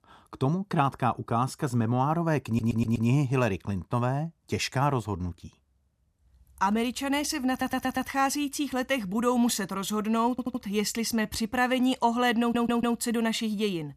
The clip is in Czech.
K tomu krátká ukázka z memoárové knihy Hillary Clintonové těžká rozhodnutí. Američané se v nadcházejících letech budou muset rozhodnout, jestli jsme připraveni ohlédnout se do našich dějin,